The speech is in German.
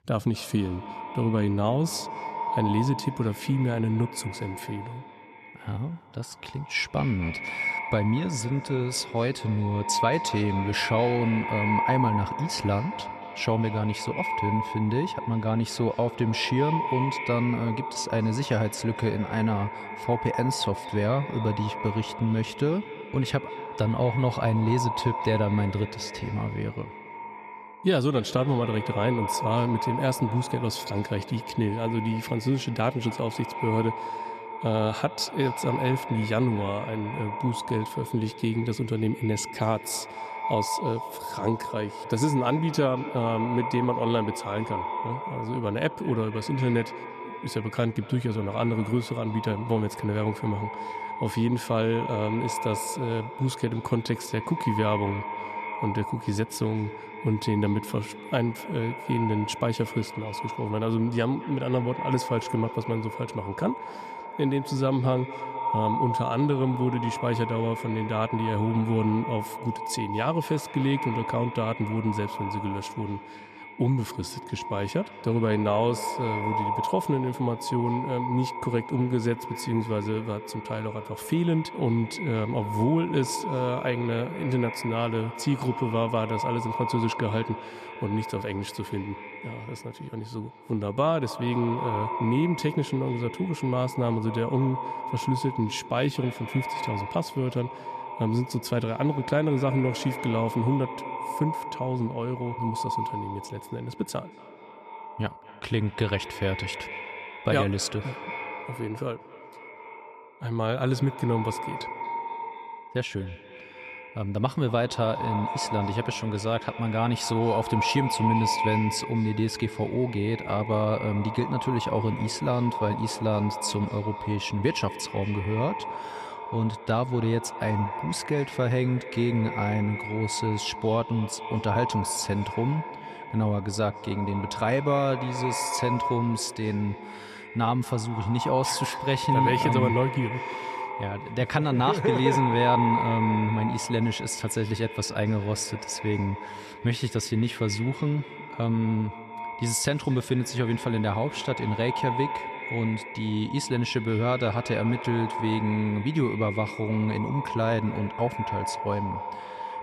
Darf nicht fehlen. Darüber hinaus ein Lesetipp oder vielmehr eine Nutzungsempfehlung. Ja, das klingt spannend. Bei mir sind es heute nur zwei Themen. Wir schauen ähm, einmal nach Island, schauen wir gar nicht so oft hin, finde ich, hat man gar nicht so auf dem Schirm. Und dann äh, gibt es eine Sicherheitslücke in einer VPN-Software, über die ich berichten möchte. Und ich habe dann auch noch einen Lesetipp, der dann mein drittes Thema wäre. Ja, so dann starten wir mal direkt rein. Und zwar mit dem ersten Bußgeld aus Frankreich, die Knill. Also die französische Datenschutzaufsichtsbehörde hat jetzt am 11. Januar ein Bußgeld veröffentlicht gegen das Unternehmen NSCards aus Frankreich. Das ist ein Anbieter, mit dem man online bezahlen kann. Also über eine App oder übers Internet. Ist ja bekannt, gibt durchaus auch noch andere größere Anbieter. Wollen wir jetzt keine Werbung für machen. Auf jeden Fall ist das Bußgeld im Kontext der Cookie-Werbung. Und der Cookie-Setzung und den damit eingehenden Speicherfristen ausgesprochen werden. Also die haben mit anderen Worten alles falsch gemacht, was man so falsch machen kann in dem Zusammenhang. Ähm, unter anderem wurde die Speicherdauer von den Daten, die erhoben wurden, auf gute zehn Jahre festgelegt und Account-Daten wurden, selbst wenn sie gelöscht wurden, unbefristet gespeichert. Darüber hinaus äh, wurde die betroffenen Informationen äh, nicht korrekt umgesetzt beziehungsweise war zum Teil auch einfach fehlend. Und äh, obwohl es äh, eigene internationale Zielgruppe war, war das alles in Französisch gehalten und nichts auf Englisch zu finden. Ja, das ist natürlich auch nicht so wunderbar. Deswegen äh, neben technischen und organisatorischen Maßnahmen, also der unverschlüsselten Speicherung von 50.000 Passwörtern sind so zwei, drei andere kleinere Sachen noch schiefgelaufen. 105.000 Euro muss das Unternehmen jetzt letzten Endes bezahlen. Ja, klingt gerechtfertigt bei ja, der Liste. Ja, auf jeden Fall. Einmal alles mitgenommen, was geht. Sehr schön. Ähm, dann machen wir weiter in Island. Ich habe ja schon gesagt, hat man gar nicht so auf dem Schirm zumindest, wenn es um die DSGVO geht. Aber ähm, die gilt natürlich auch in Island, weil Island zum europäischen Wirtschaftsraum gehört und da wurde jetzt ein Bußgeld verhängt gegen ein großes Sport- und Unterhaltungszentrum. Genauer gesagt, gegen den Betreiber dieses Zentrums. Den Namen versuche ich nicht auszusprechen. da wäre ich jetzt aber neugierig. Ja, der kann dann nachgelesen werden. Mein Isländisch ist tatsächlich etwas eingerostet, deswegen möchte ich das hier nicht versuchen. Dieses Zentrum befindet sich auf jeden Fall in der Hauptstadt in Reykjavik und die isländische Behörde hatte ermittelt wegen Videoüberwachung in Umkleiden und Aufenthaltsräumen.